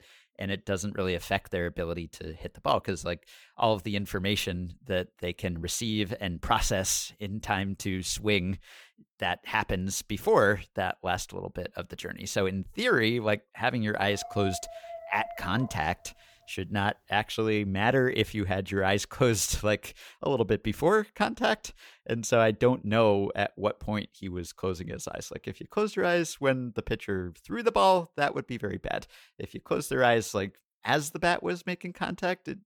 and it doesn't really affect their ability to hit the ball cuz like all of the information that they can receive and process in time to swing that happens before that last little bit of the journey. So in theory like having your eyes closed at contact should not actually matter if you had your eyes closed like a little bit before contact. And so I don't know at what point he was closing his eyes. Like, if you closed your eyes when the pitcher threw the ball, that would be very bad. If you close their eyes like as the bat was making contact, it